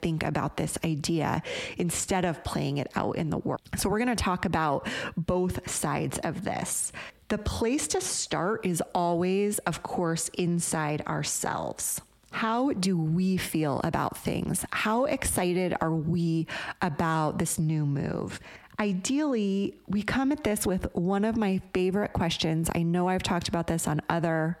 think about this idea instead of playing it out in the world. So we're going to talk about both sides of this. The place to start is always, of course, inside ourselves. How do we feel about things? How excited are we about this new move? Ideally, we come at this with one of my favorite questions. I know I've talked about this on other